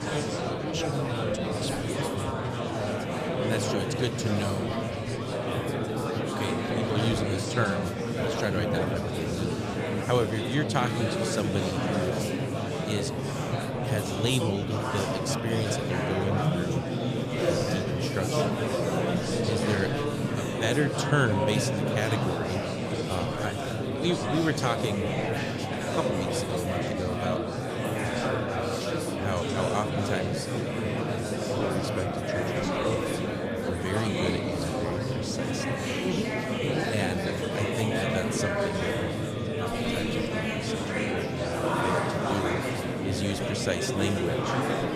uh, we should know how to respond well, I think. That's, and that's true. It's good to know. Um, okay, people are using this term. Let's try to identify what they mean. However, if you're talking to somebody who is has labeled the experience that they're going through as deconstruction, is there a better term based in the category? Um I, I we we were talking a couple weeks ago, a month ago about uh, how how oftentimes uh, people we respect in church history we're very good at using very precise language mm-hmm, mm-hmm. and i think that that's something that we oftentimes in 21st century christianity fail to do yeah. is use precise language